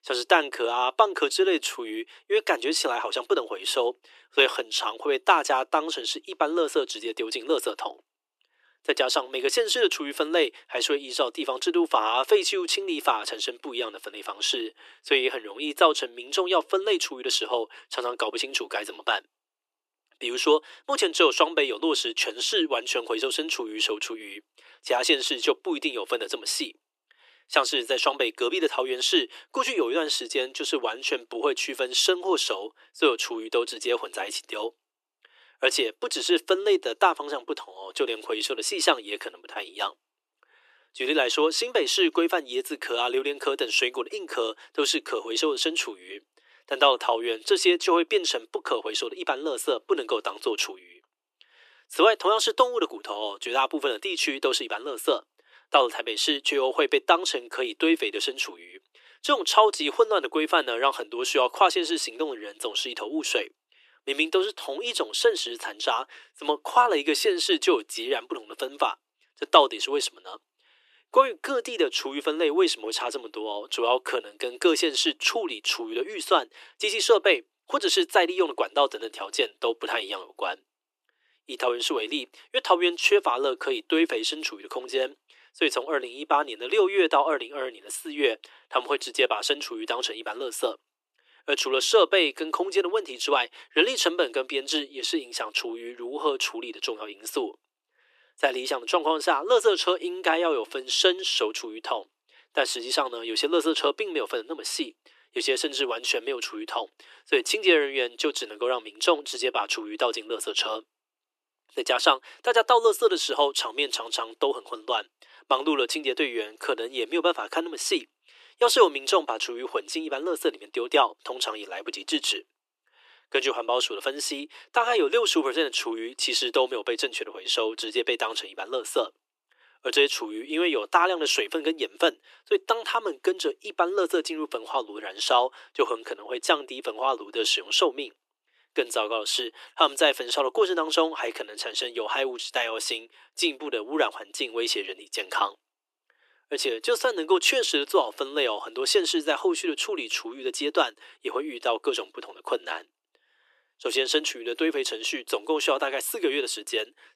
像是蛋壳啊、蚌壳之类厨余，因为感觉起来好像不能回收，所以很常会被大家当成是一般垃圾直接丢进垃圾桶。再加上每个县市的厨余分类，还是会依照地方制度法、废弃物清理法产生不一样的分类方式，所以很容易造成民众要分类厨余的时候，常常搞不清楚该怎么办。比如说，目前只有双北有落实全市完全回收生厨余、熟厨余，其他县市就不一定有分得这么细。像是在双北隔壁的桃园市，过去有一段时间就是完全不会区分生或熟，所有厨余都直接混在一起丢。而且不只是分类的大方向不同哦，就连回收的细项也可能不太一样。举例来说，新北市规范椰子壳啊、榴莲壳等水果的硬壳都是可回收的牲畜鱼。但到了桃园，这些就会变成不可回收的一般垃圾，不能够当做厨余。此外，同样是动物的骨头，绝大部分的地区都是一般垃圾，到了台北市却又会被当成可以堆肥的牲畜鱼。这种超级混乱的规范呢，让很多需要跨县市行动的人总是一头雾水。明明都是同一种剩食残渣，怎么跨了一个县市就有截然不同的分法？这到底是为什么呢？关于各地的厨余分类为什么会差这么多哦，主要可能跟各县市处理厨余的预算、机器设备，或者是再利用的管道等等条件都不太一样有关。以桃园市为例，因为桃园缺乏了可以堆肥生厨余的空间，所以从二零一八年的六月到二零二二年的四月，他们会直接把生厨余当成一般垃圾。而除了设备跟空间的问题之外，人力成本跟编制也是影响厨余如何处理的重要因素。在理想的状况下，垃圾车应该要有分身手厨余桶，但实际上呢，有些垃圾车并没有分的那么细，有些甚至完全没有厨余桶，所以清洁人员就只能够让民众直接把厨余倒进垃圾车。再加上大家倒垃圾的时候，场面常常都很混乱，忙碌的清洁队员可能也没有办法看那么细。要是有民众把厨余混进一般垃圾里面丢掉，通常也来不及制止。根据环保署的分析，大概有六十五的厨余其实都没有被正确的回收，直接被当成一般垃圾。而这些厨余因为有大量的水分跟盐分，所以当它们跟着一般垃圾进入焚化炉的燃烧，就很可能会降低焚化炉的使用寿命。更糟糕的是，他们在焚烧的过程当中还可能产生有害物质，弹药性，进一步的污染环境，威胁人体健康。而且，就算能够确实的做好分类哦，很多县市在后续的处理厨余的阶段，也会遇到各种不同的困难。首先，生厨余的堆肥程序总共需要大概四个月的时间